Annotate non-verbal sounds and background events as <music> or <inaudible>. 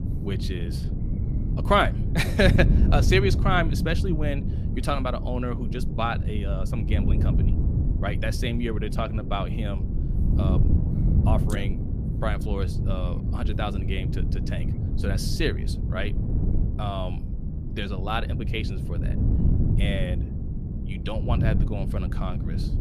which is a crime, <laughs> a serious crime, especially when you're talking about an owner who just bought a uh, some gambling company, right? That same year where they're talking about him uh, offering Brian Flores a uh, hundred thousand a game to, to tank, so that's serious, right? Um, there's a lot of implications for that, and you don't want to have to go in front of Congress